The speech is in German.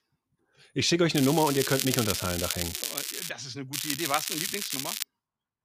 Ich schicke euch eine Nummer und ihr könnt mich unter das Hallendach hängen. Das ist eine gute Idee. War es eine Lieblingsnummer?